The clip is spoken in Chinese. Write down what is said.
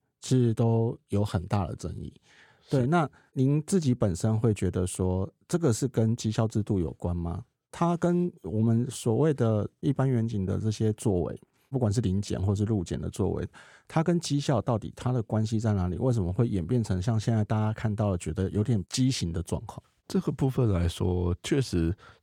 实都有很大的争议。对，那您自己本身会觉得说，这个是跟绩效制度有关吗？它跟我们所谓的一般远景的这些作为，不管是临检或是路检的作为，它跟绩效到底它的关系在哪里？为什么会演变成像现在大家看到了，觉得有点畸形的状况？这个部分来说，确实